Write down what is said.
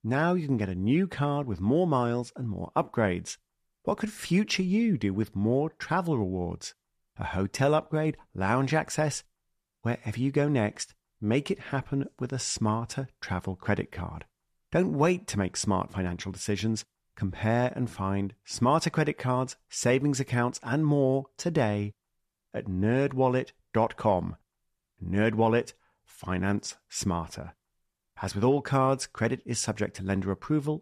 Now you can get a new card with more miles and more upgrades. What could future you do with more travel rewards? A hotel upgrade, lounge access, wherever you go next, make it happen with a smarter travel credit card. Don't wait to make smart financial decisions. Compare and find smarter credit cards, savings accounts, and more today at nerdwallet.com. Nerd Wallet, Finance Smarter. As with all cards, credit is subject to lender approval